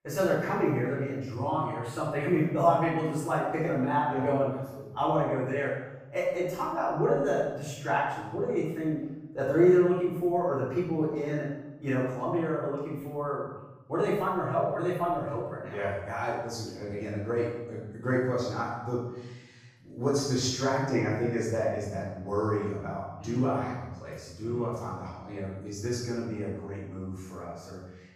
and so they're coming here they're being drawn here something I mean a lot of people just like picking a map yeah, and going absolutely. I want to go there and, and talk about what are the distractions what do they think that they're either looking for or the people in you know Columbia are looking for where do they find their help where do they find their hope right now yeah yeah' I, this is, again a great a great question I, the, What's distracting, I think, is that, is that worry about, do mm-hmm. I have a place? Do I find a home? You know, is this going to be a great move for us? Or,